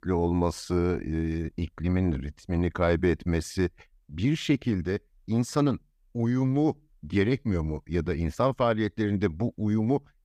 olması iklimin ritmini kaybetmesi bir şekilde insanın uyumu gerekmiyor mu ya da insan faaliyetlerinde bu uyumu